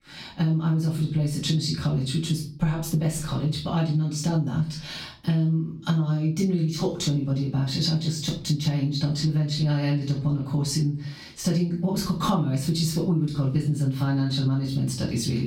I was offered a place at Trinity College, which was perhaps the best college, but I didn't understand that. Um, and I didn't really talk to anybody about it. I just chopped and changed until eventually I ended up on a course in studying what was called commerce, which is what we would call business and financial management studies,